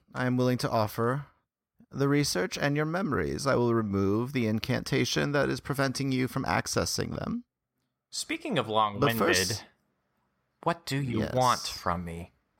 I am willing to offer the research and your memories. I will remove the incantation that is preventing you from accessing them. Speaking of long winded. First... What do you yes. want from me?